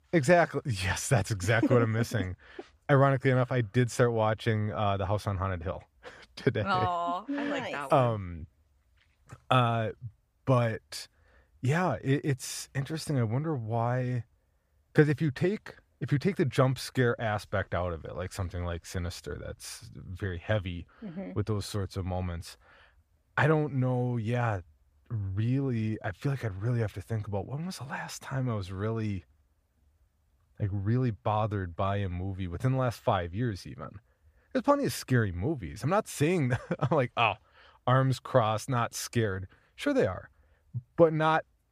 exactly yes that's exactly what i'm missing ironically enough i did start watching uh, the house on haunted hill today oh i like nice. that one. um uh but yeah it, it's interesting i wonder why cuz if you take if you take the jump scare aspect out of it like something like sinister that's very heavy mm-hmm. with those sorts of moments i don't know yeah really i feel like i'd really have to think about when was the last time i was really like really bothered by a movie within the last five years even there's plenty of scary movies i'm not saying like oh arms crossed not scared sure they are but not